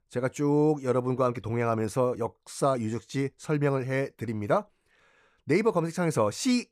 제가 쭉 여러분과 함께 동행하면서 역사 유적지 설명을 해 드립니다. 네이버 검색창에서